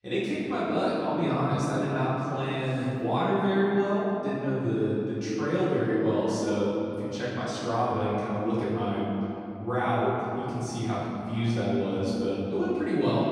And it kicked my butt. I'll be honest, I did not plan water very well, didn't know the the trail very well. So if you check my Strava and kind of look at my route, you can see how confused I was. but it went pretty well